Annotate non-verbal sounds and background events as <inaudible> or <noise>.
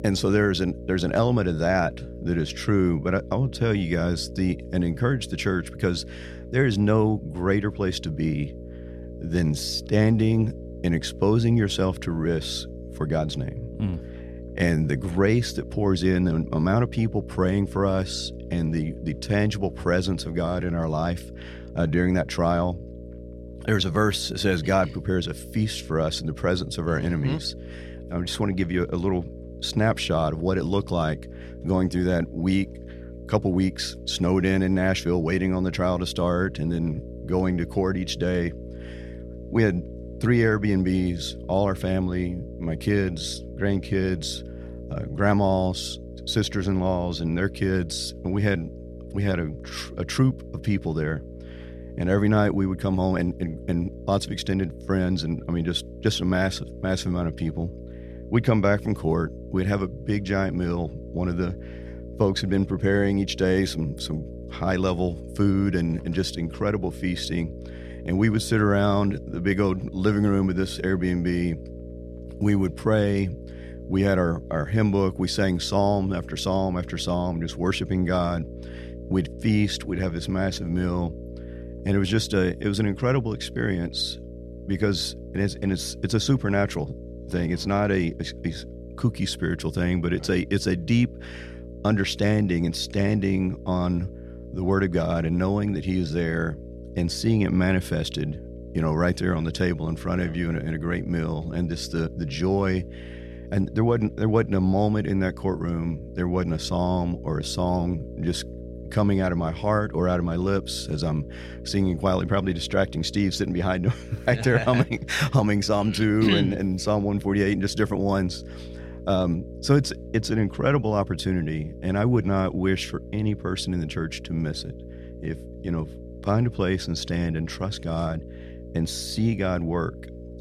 and so there's an, there's an element of that that is true, but I, I will tell you guys the and encourage the church because there is no greater place to be than standing and exposing yourself to risks for god's name mm. and the grace that pours in the amount of people praying for us and the the tangible presence of god in our life uh, during that trial there's a verse that says god prepares a feast for us in the presence of our enemies mm-hmm. i just want to give you a little snapshot of what it looked like going through that week a couple weeks snowed in in nashville waiting on the trial to start and then going to court each day we had Three Airbnbs, all our family, my kids, grandkids, uh, grandmas, sisters-in-laws, and their kids, and we had we had a, tr- a troop of people there. And every night we would come home, and, and and lots of extended friends, and I mean just just a massive massive amount of people. We'd come back from court, we'd have a big giant meal. One of the folks had been preparing each day some some high level food and and just incredible feasting and we would sit around the big old living room of this airbnb we would pray we had our, our hymn book we sang psalm after psalm after psalm just worshiping god we'd feast we'd have this massive meal and it was just a it was an incredible experience because it is, and it's it's a supernatural thing it's not a kooky spiritual thing but it's right. a it's a deep understanding and standing on the word of god and knowing that he is there and seeing it manifested, you know, right there on the table in front of yeah. you, in a, in a great meal, and just the, the joy. And there wasn't there wasn't a moment in that courtroom. There wasn't a psalm or a song just coming out of my heart or out of my lips as I'm singing quietly. Probably distracting Steve sitting behind him back <laughs> <right> there humming <laughs> humming Psalm two and, <clears throat> and Psalm one forty eight and just different ones. Um, so it's it's an incredible opportunity, and I would not wish for any person in the church to miss it. If you know. If, Find a place and stand and trust God and see God work